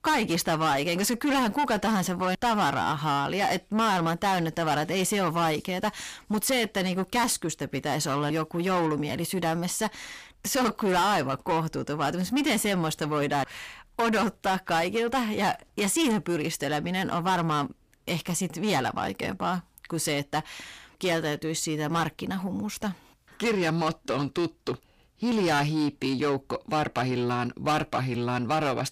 kaikista vaikein, koska kyllähän kuka tahansa voi tavaraa haalia, että maailma on täynnä tavaraa, ei se ole vaikeaa, mutta se, että niinku käskystä pitäisi olla joku joulumieli sydämessä, se on kyllä aivan kohtuutavaa. Miten semmoista voidaan odottaa kaikilta. Ja, ja, siitä pyristeleminen on varmaan ehkä sit vielä vaikeampaa kuin se, että kieltäytyisi siitä markkinahumusta. Kirjan motto on tuttu. Hiljaa hiipii joukko varpahillaan, varpahillaan,